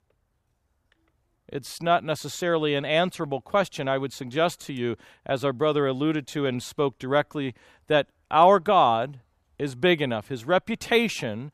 It's not necessarily an answerable question. I would suggest to you, as our brother alluded to and spoke directly, that our God is big enough. His reputation